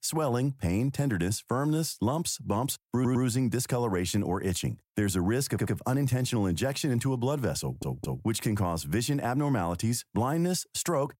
swelling, pain, tenderness, firmness, lumps, bumps, bruising, discoloration or itching. There's a risk of unintentional injection into a blood vessel, which can cause vision abnormalities, blindness, stroke,